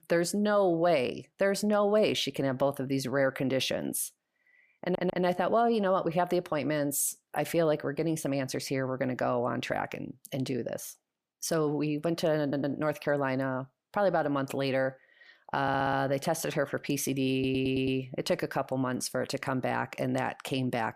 There's no way, there's no way she can have both of these rare conditions. And I thought, Well, you know what? We have the appointments. I feel like we're getting some answers here. We're going to go on track and, and do this. So we went to North Carolina probably about a month later. Uh, they tested her for PCD. It took a couple months for it to come back, and that came